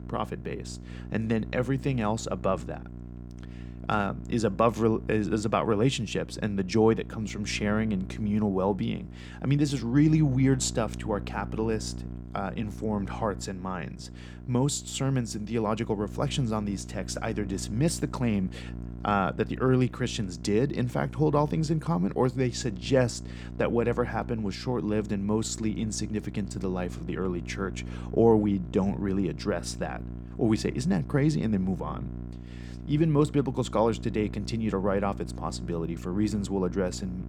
profit-based, and then everything else above that uh, is above re- is, is about relationships and the joy that comes from sharing and communal well-being. I mean, this is really weird stuff to our capitalist-informed uh, hearts and minds. Most sermons and theological reflections on these texts either dismiss the claim. Uh, that the early Christians did in fact hold all things in common or they suggest that whatever happened was short-lived and mostly insignificant to the life of the early church or we don't really address that or we say isn't that crazy and then move on even most biblical scholars today continue to write off its possibility for reasons we'll address in